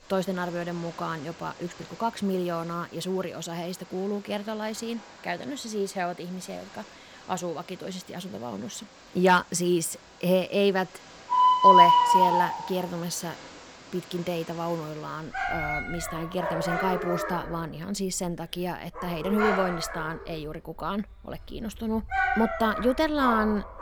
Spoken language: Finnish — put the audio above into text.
toisten arvioiden mukaan jopa 1,2 miljoonaa ja suuri osa heistä kuuluu kiertolaisiin. Käytännössä siis he ovat ihmisiä, jotka asuvat vakituisesti asuntovaunussa. Ja siis he eivät ole siellä kiertomassa pitkin teitä vaunuillaan ö, mistään kiertämisen kaipuusta, vaan ihan siis sen takia, että heidän hyvinvoinnistaan ei juuri kukaan ole kiinnostunut. Mutta jutellaan